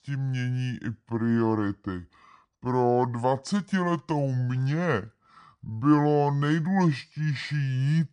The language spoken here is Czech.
mění i priority. Pro 20-letou mě bylo nejdůležitější